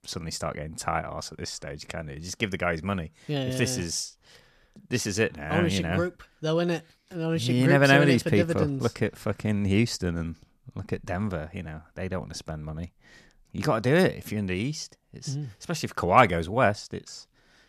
suddenly start getting tight ass at this stage, can you? Just give the guys money. Yeah. If yeah, this yeah. is, this is it now. Ownership you know? group, though, it? They'll you groups, never know these people. Dividends. Look at fucking Houston and look at Denver. You know they don't want to spend money. You got to do it if you're in the East. It's, mm-hmm. Especially if Kawhi goes west. It's